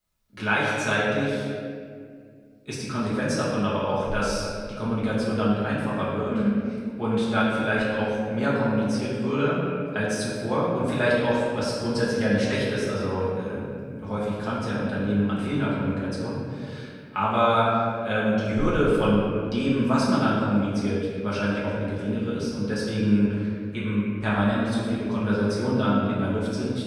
Gleichzeitig ist die Konsequenz davon aber auch, dass die Kommunikation damit einfacher wird mhm. und dann vielleicht auch mehr kommuniziert würde als zuvor und vielleicht auch was grundsätzlich ja nicht schlecht ist also äh, häufig krankt ein Unternehmen an fehlender Kommunikation aber ähm, die Hürde von dem was man dann kommuniziert wahrscheinlich auch eine geringere ist und deswegen eben permanent so viele Konversationen dann in der Luft sind